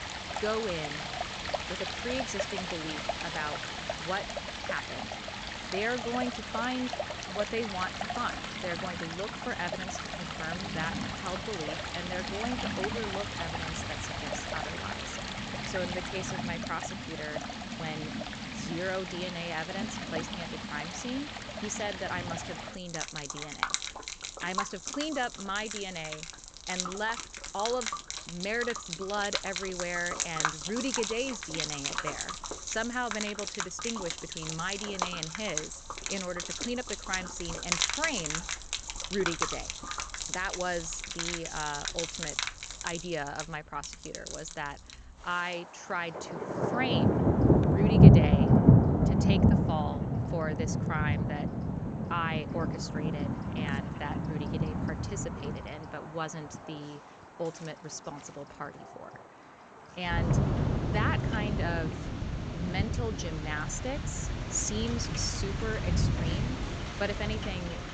go in with a pre-existing belief about what happened, they're going to find what they want to find. They're going to look for evidence to confirm that held belief and they're going to overlook evidence that suggests otherwise. So in the case of my prosecutor, when zero DNA evidence placed me at the crime scene, he said that I must have cleaned up my DNA. I must have cleaned up my DNA and left all of Meredith's blood everywhere and Rudy Gaudet's DNA there, somehow been able to distinguish between my DNA and his in order to clean up the crime scene and frame Rudy Gaudet. That was the uh, ultimate idea of my prosecutor was that I tried to frame Rudy Gadet to take the fall for this crime that I orchestrated and that Rudy Gadet participated in, but wasn't the ultimate responsible party for. And that kind of mental gymnastics seems super extreme. But if anything,